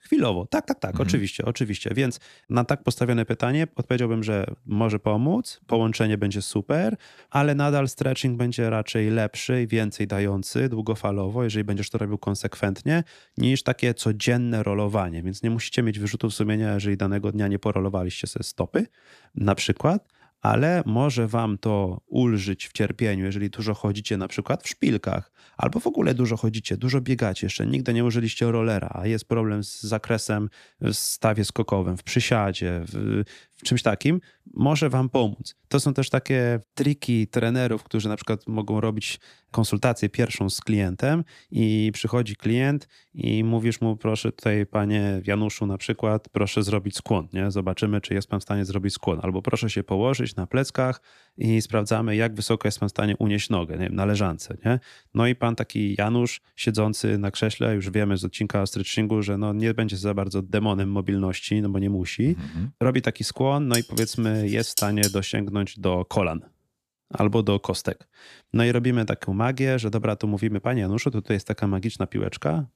Chwilowo. Tak, tak, tak, mm. oczywiście, oczywiście. Więc na tak postawione pytanie odpowiedziałbym, że może pomóc. Połączenie będzie super, ale nadal stretching będzie raczej lepszy i więcej dający, długofalowo. Jeżeli będziesz to robił konsekwentnie, niż takie codzienne rolowanie, więc nie musicie mieć wyrzutów sumienia, jeżeli danego dnia nie porolowaliście ze stopy na przykład. Ale może wam to ulżyć w cierpieniu, jeżeli dużo chodzicie, na przykład w szpilkach, albo w ogóle dużo chodzicie, dużo biegacie jeszcze, nigdy nie użyliście rolera, a jest problem z zakresem w stawie skokowym, w przysiadzie. w w czymś takim, może Wam pomóc. To są też takie triki trenerów, którzy na przykład mogą robić konsultację pierwszą z klientem i przychodzi klient i mówisz mu, proszę tutaj, panie Januszu, na przykład, proszę zrobić skłon. Nie? Zobaczymy, czy jest pan w stanie zrobić skłon. Albo proszę się położyć na pleckach i sprawdzamy, jak wysoko jest pan w stanie unieść nogę, nie? na leżance. Nie? No i pan taki Janusz, siedzący na krześle, już wiemy z odcinka o stretchingu, że no, nie będzie za bardzo demonem mobilności, no bo nie musi. Mhm. Robi taki skłon. No i powiedzmy, jest w stanie dosięgnąć do kolan albo do kostek. No i robimy taką magię, że dobra, tu mówimy, Panie Januszu, tutaj jest taka magiczna piłeczka,